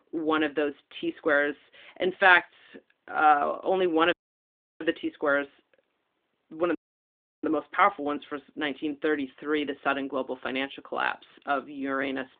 one of those T squares. In fact, uh only one of the T squares one of the most powerful ones for 1933 the sudden global financial collapse of Uranus